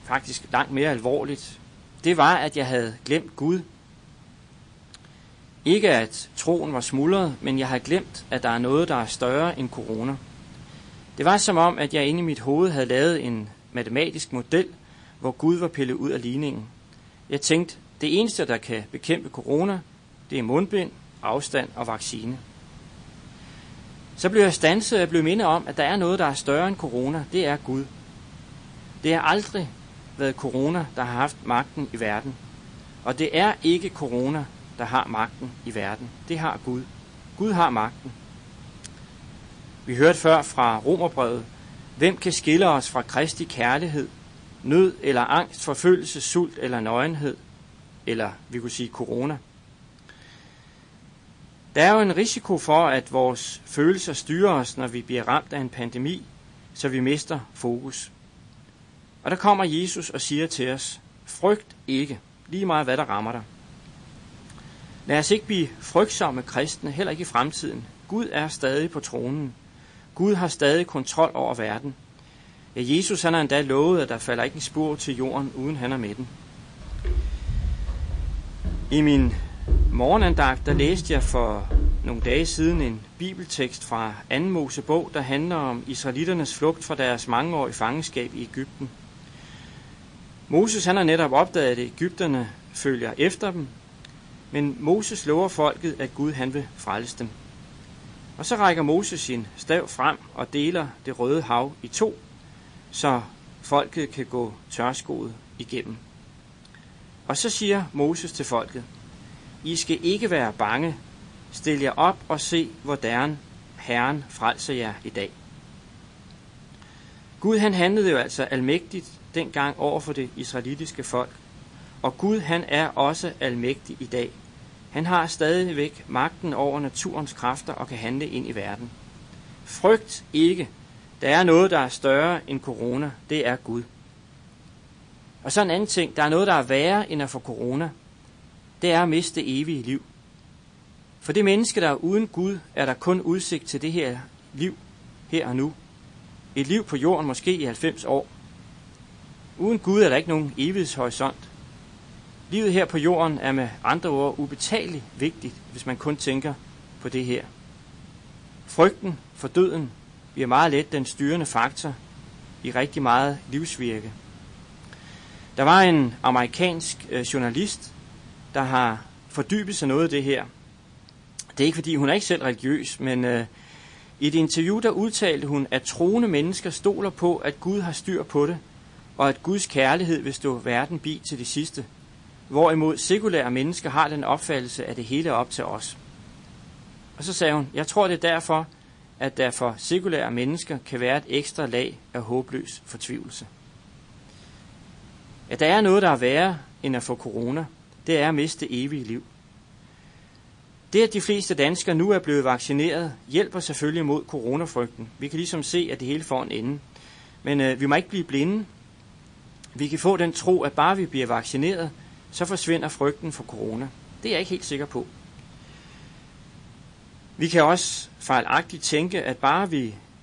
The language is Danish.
faktisk langt mere alvorligt, det var, at jeg havde glemt Gud. Ikke at troen var smuldret, men jeg havde glemt, at der er noget, der er større end corona. Det var som om, at jeg inde i mit hoved havde lavet en matematisk model, hvor Gud var pillet ud af ligningen. Jeg tænkte, det eneste, der kan bekæmpe corona, det er mundbind, afstand og vaccine. Så blev jeg stanset, og jeg blev mindet om, at der er noget, der er større end corona. Det er Gud. Det har aldrig været corona, der har haft magten i verden. Og det er ikke corona, der har magten i verden. Det har Gud. Gud har magten. Vi hørte før fra Romerbrevet, Hvem kan skille os fra Kristi kærlighed, nød eller angst, forfølgelse, sult eller nøgenhed, eller vi kunne sige corona? Der er jo en risiko for, at vores følelser styrer os, når vi bliver ramt af en pandemi, så vi mister fokus. Og der kommer Jesus og siger til os, frygt ikke, lige meget hvad der rammer dig. Lad os ikke blive frygtsomme kristne, heller ikke i fremtiden. Gud er stadig på tronen, Gud har stadig kontrol over verden. Ja, Jesus han har endda lovet, at der falder ikke en spor til jorden, uden han er med den. I min morgenandagt, der læste jeg for nogle dage siden en bibeltekst fra 2. Mosebog, der handler om Israelitternes flugt fra deres mange år i fangenskab i Ægypten. Moses han har netop opdaget, at Ægypterne følger efter dem, men Moses lover folket, at Gud han vil frelse dem. Og så rækker Moses sin stav frem og deler det røde hav i to, så folket kan gå tørskoet igennem. Og så siger Moses til folket, I skal ikke være bange, stil jer op og se, hvordan Herren frelser jer i dag. Gud han handlede jo altså almægtigt dengang over for det israelitiske folk, og Gud han er også almægtig i dag, han har stadigvæk magten over naturens kræfter og kan handle ind i verden. Frygt ikke, der er noget, der er større end corona, det er Gud. Og så en anden ting, der er noget, der er værre end at få corona, det er at miste evige liv. For det menneske, der er uden Gud, er der kun udsigt til det her liv her og nu. Et liv på jorden måske i 90 år. Uden Gud er der ikke nogen horisont. Livet her på jorden er med andre ord ubetageligt vigtigt, hvis man kun tænker på det her. Frygten for døden bliver meget let den styrende faktor i rigtig meget livsvirke. Der var en amerikansk journalist, der har fordybet sig noget af det her. Det er ikke fordi, hun er ikke selv religiøs, men i et interview, der udtalte hun, at troende mennesker stoler på, at Gud har styr på det, og at Guds kærlighed vil stå verden bi til det sidste hvorimod sekulære mennesker har den opfattelse, at det hele er op til os. Og så sagde hun, jeg tror det er derfor, at der for sekulære mennesker kan være et ekstra lag af håbløs fortvivlelse. At ja, der er noget, der er værre end at få corona, det er at miste evigt liv. Det, at de fleste danskere nu er blevet vaccineret, hjælper selvfølgelig mod coronafrygten. Vi kan ligesom se, at det hele får en ende. Men øh, vi må ikke blive blinde. Vi kan få den tro, at bare vi bliver vaccineret, så forsvinder frygten for corona. Det er jeg ikke helt sikker på. Vi kan også fejlagtigt tænke, at bare vi